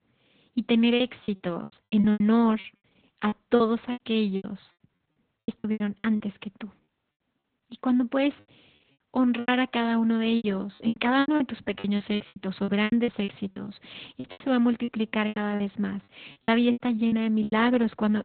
Y tener éxitos en honor a todos aquellos que estuvieron antes que tú. Y cuando puedes honrar a cada uno de ellos, en cada uno de tus pequeños éxitos o grandes éxitos, esto se va a multiplicar cada vez más. La vida está llena de milagros cuando